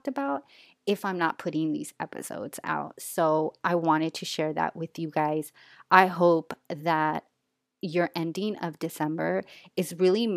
about. If I'm not putting these episodes out. So I wanted to share that with you guys. I hope that your ending of December is really